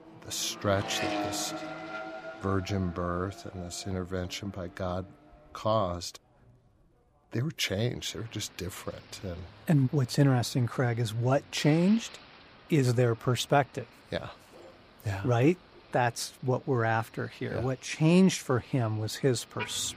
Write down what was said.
the stretch that this virgin birth and this intervention by God caused, they were changed. They were just different. And, and what's interesting, Craig, is what changed is their perspective. Yeah, yeah, right. That's what we're after here. Yeah. What changed for him was his